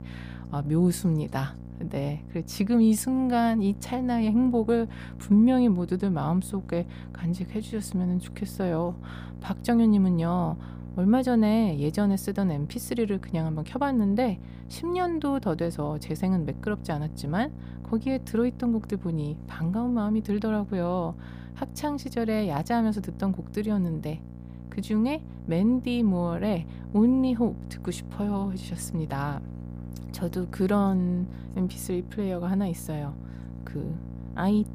아, 묘수입니다. 네. 지금 이 순간, 이 찰나의 행복을 분명히 모두들 마음속에 간직해 주셨으면 좋겠어요. 박정현님은요, 얼마 전에 예전에 쓰던 mp3를 그냥 한번 켜봤는데, 10년도 더 돼서 재생은 매끄럽지 않았지만, 거기에 들어있던 곡들 보니 반가운 마음이 들더라고요. 학창시절에 야자하면서 듣던 곡들이었는데, 그 중에 맨디 무얼의 Only Hope 듣고 싶어요 해주셨습니다. 저도 그런 MP3 플레이어가 하나 있어요. 그 아이